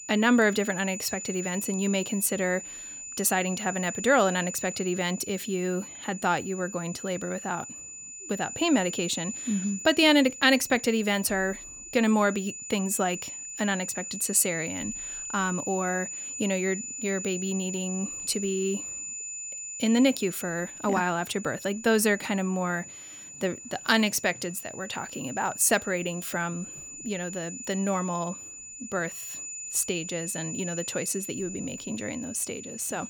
A number of different unexpected events, and you may consider deciding to have an epidural. An unexpected event if you had thought you were going to labor without without pain medication. Mm-hmm. But the une- unexpected events are going to more be things like an unexpected cesarean, um, or you know your your baby needing to be in the NICU for a yeah. while after birth. Like those are kind of more the the unexpecteds that we're talking about, separating from you know the the normal birth. Stages and you know the choices that you would be making during those stages. So,